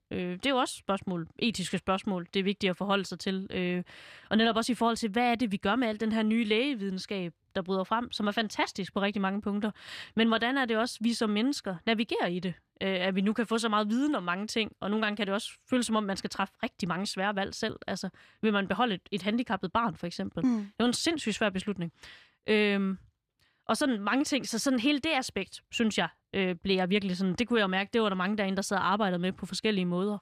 Øh, det er jo også spørgsmål, etiske spørgsmål, det er vigtigt at forholde sig til. Øh, og netop også i forhold til, hvad er det, vi gør med al den her nye lægevidenskab, der bryder frem, som er fantastisk på rigtig mange punkter. Men hvordan er det også, vi som mennesker navigerer i det? Øh, at vi nu kan få så meget viden om mange ting, og nogle gange kan det også føles som om, man skal træffe rigtig mange svære valg selv. Altså, vil man beholde et, et handicappet barn, for eksempel? Mm. Det er en sindssygt svær beslutning. Øh, og sådan mange ting. Så sådan hele det aspekt, synes jeg, øh, blev jeg virkelig sådan... Det kunne jeg jo mærke, det var der mange derinde, der sad og arbejdede med på forskellige måder.